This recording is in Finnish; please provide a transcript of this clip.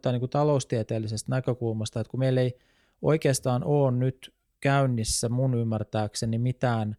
niin kuin taloustieteellisestä näkökulmasta, että kun meillä ei oikeastaan ole nyt käynnissä, mun ymmärtääkseni, mitään